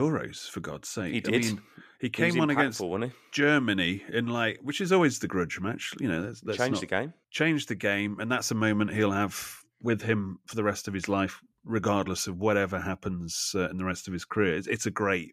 for God's sake. He did. I mean, he came he on against Germany in like, which is always the grudge match. You know, changed the game. Changed the game, and that's a moment he'll have with him for the rest of his life, regardless of whatever happens uh, in the rest of his career. It's, it's a great